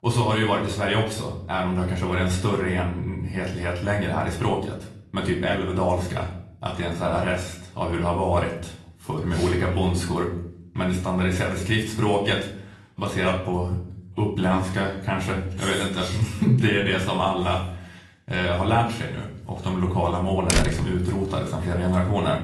Och så har det ju varit i Sverige också, även om det har kanske varit en större enhetlighet längre här i språket. Men typ elvdalska, att det är en så här sån rest av hur det har varit förr med olika bondskor. Men det standardiserade skriftspråket baserat på uppländska kanske, jag vet inte. Det är det som alla har lärt sig nu och de lokala målen är liksom utrotade sedan flera generationer.